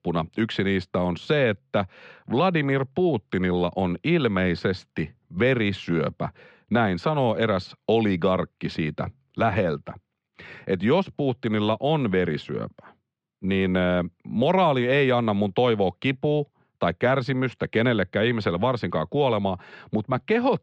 Yksi niistä on se, että Vladimir Putinilla on ilmeisesti verisyöpä. Näin sanoo eräs oligarkki siitä läheltä. Että jos Putinilla on verisyöpä, niin moraali ei anna mun toivoa kipu tai kärsimystä kenellekään ihmiselle varsinkaan kuolemaa, mutta mä